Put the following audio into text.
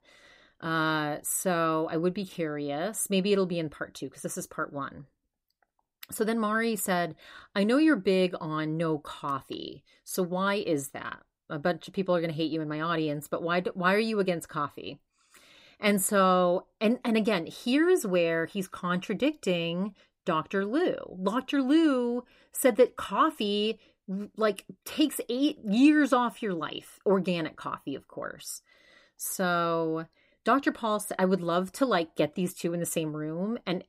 Uh, so I would be curious. Maybe it'll be in part two because this is part one. So then Mari said, I know you're big on no coffee. So why is that? A bunch of people are gonna hate you in my audience, but why do, why are you against coffee? And so and, and again, here's where he's contradicting Dr. Lou. Dr. Lou said that coffee, like takes eight years off your life. Organic coffee, of course. So Dr. Paul said, I would love to like get these two in the same room and